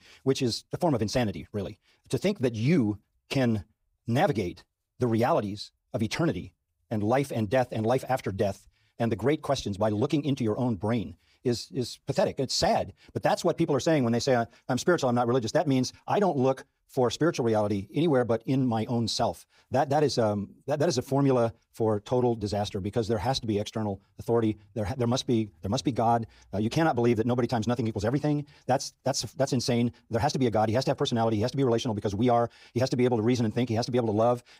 which is a form of insanity really to think that you can navigate the realities of eternity and life and death and life after death and the great questions by looking into your own brain is, is pathetic and it's sad but that's what people are saying when they say I'm spiritual I'm not religious that means I don't look for spiritual reality anywhere but in my own self that that is um, that, that is a formula for total disaster because there has to be external authority there ha- there must be there must be God uh, you cannot believe that nobody times nothing equals everything that's that's that's insane there has to be a god he has to have personality he has to be relational because we are he has to be able to reason and think he has to be able to love